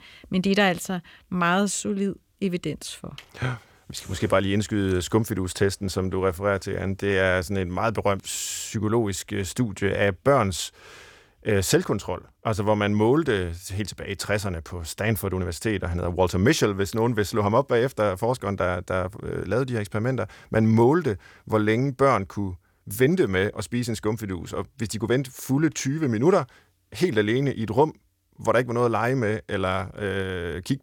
men det der er der altså meget solid evidens for. Ja, vi skal måske bare lige indskyde skumfidustesten, som du refererer til, Jan. det er sådan en meget berømt psykologisk studie af børns øh, selvkontrol, altså hvor man målte helt tilbage i 60'erne på Stanford Universitet, og han hedder Walter Mischel, hvis nogen vil slå ham op bagefter forskeren, der, der øh, lavede de her eksperimenter, man målte, hvor længe børn kunne vente med at spise en skumfidus, og hvis de kunne vente fulde 20 minutter helt alene i et rum, hvor der ikke var noget at lege med eller øh,